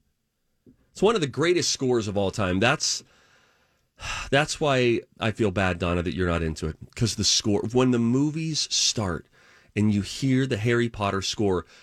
It's one of the greatest scores of all time. That's. That's why I feel bad, Donna, that you're not into it. Because the score, when the movies start, and you hear the Harry Potter score,